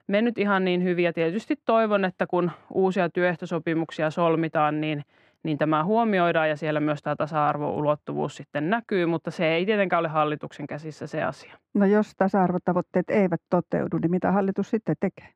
mennyt ihan niin hyvin. Ja tietysti toivon, että kun uusia työehtosopimuksia solmitaan, niin, niin tämä huomioidaan ja siellä myös tämä tasa arvoulottuvuus sitten näkyy. Mutta se ei tietenkään ole hallituksen käsissä se asia. No jos tasa tavoitteet eivät toteudu, niin mitä hallitus sitten tekee?